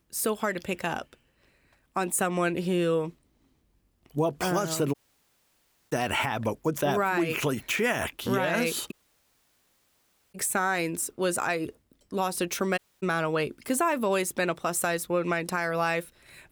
so hard to pick up on someone who well, plus uh, it allows that habit with that right. weekly check. Yes. Right. big signs was I lost a tremendous amount of weight because I've always been a plus size woman my entire life.